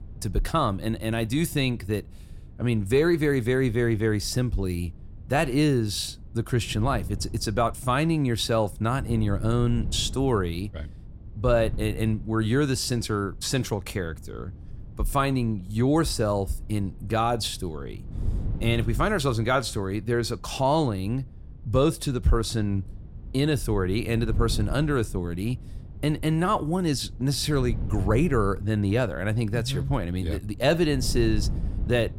to become and and I do think that I mean very very very very very simply that is the Christian life. It's it's about finding yourself not in your own story, right. but and where you're the center central character, but finding yourself in God's story. And if we find ourselves in God's story, there's a calling both to the person in authority and to the person under authority. And, and not one is necessarily greater than the other. And I think that's mm-hmm. your point. I mean, yeah. the, the evidence is that